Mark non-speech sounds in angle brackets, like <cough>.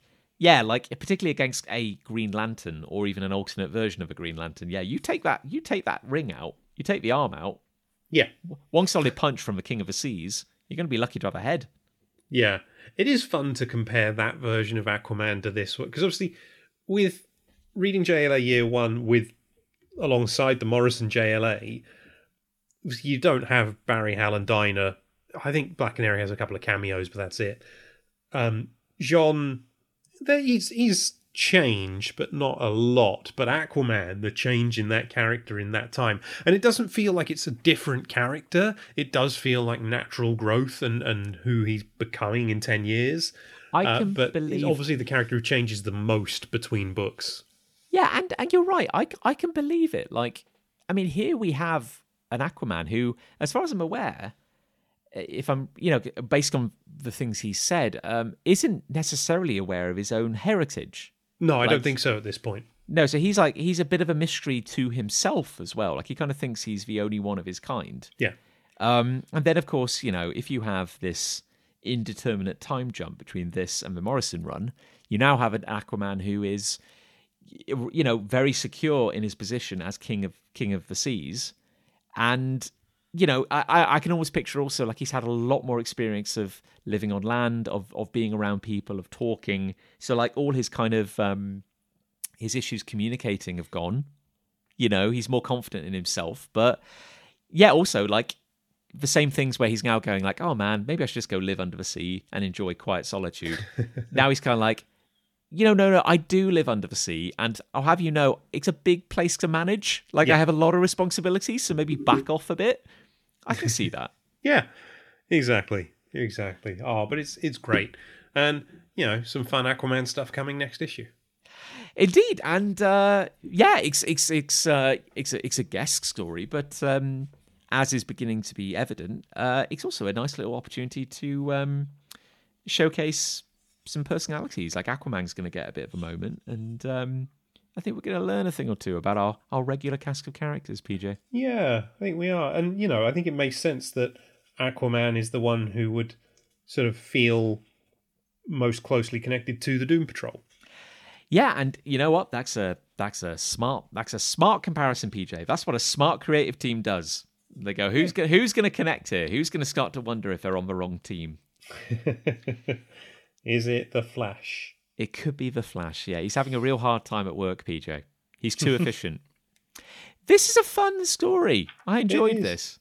Yeah, like particularly against a Green Lantern or even an alternate version of a Green Lantern. Yeah, you take that, you take that ring out, you take the arm out. Yeah, one solid punch from the King of the Seas, you're going to be lucky to have a head. Yeah, it is fun to compare that version of Aquaman to this one because obviously, with reading JLA Year One with alongside the Morrison JLA, you don't have Barry Allen Diner. I think Black Canary has a couple of cameos, but that's it. Um, Jean. There is change, but not a lot. But Aquaman, the change in that character in that time, and it doesn't feel like it's a different character. It does feel like natural growth and, and who he's becoming in ten years. I can uh, but believe. He's obviously, the character who changes the most between books. Yeah, and, and you're right. I I can believe it. Like, I mean, here we have an Aquaman who, as far as I'm aware. If I'm, you know, based on the things he said, um, isn't necessarily aware of his own heritage? No, I like, don't think so at this point. No, so he's like he's a bit of a mystery to himself as well. Like he kind of thinks he's the only one of his kind. Yeah. Um, and then of course, you know, if you have this indeterminate time jump between this and the Morrison run, you now have an Aquaman who is, you know, very secure in his position as king of king of the seas, and. You know, I, I can always picture also like he's had a lot more experience of living on land, of of being around people, of talking. So like all his kind of um, his issues communicating have gone. You know, he's more confident in himself. But yeah, also like the same things where he's now going like, oh man, maybe I should just go live under the sea and enjoy quiet solitude. <laughs> now he's kind of like, you know, no, no, I do live under the sea, and I'll have you know, it's a big place to manage. Like yeah. I have a lot of responsibilities, so maybe back off a bit. I can see that. Yeah. Exactly. Exactly. Oh, but it's it's great. <laughs> and, you know, some fun Aquaman stuff coming next issue. Indeed. And uh yeah, it's it's it's uh it's a, it's a guest story, but um as is beginning to be evident, uh it's also a nice little opportunity to um showcase some personalities like Aquaman's going to get a bit of a moment and um I think we're going to learn a thing or two about our, our regular cast of characters PJ. Yeah, I think we are. And you know, I think it makes sense that Aquaman is the one who would sort of feel most closely connected to the Doom Patrol. Yeah, and you know what? That's a that's a smart that's a smart comparison PJ. That's what a smart creative team does. They go, who's yeah. gonna, who's going to connect here? Who's going to start to wonder if they're on the wrong team? <laughs> is it the Flash? It could be the Flash. Yeah, he's having a real hard time at work, PJ. He's too efficient. <laughs> this is a fun story. I enjoyed it this.